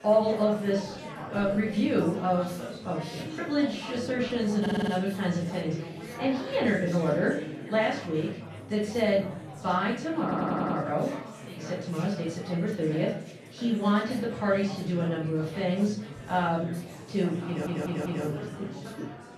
all of this uh, review of of you know privilege assertions and other kinds of things, and he entered an order last week that said by tomorrow, he said tomorrow's date September thirtieth, he wanted the parties to do a number of things um, to you know